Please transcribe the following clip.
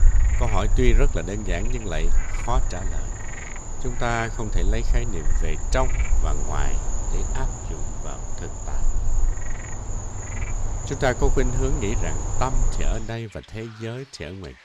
câu hỏi tuy rất là đơn giản nhưng lại khó trả lời Chúng ta không thể lấy khái niệm về trong và ngoài để áp dụng vào thực tại. Chúng ta có khuynh hướng nghĩ rằng tâm thì ở đây và thế giới thì ở ngoài